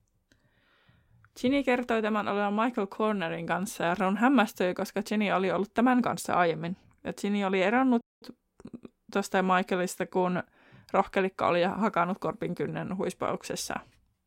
Ginny kertoi tämän olevan Michael Cornerin kanssa ja Ron hämmästyi, koska Ginny oli ollut tämän kanssa aiemmin. Sini oli erannut tuosta Michaelista, kun rohkelikka oli hakannut korpin kynnen huispauksessa.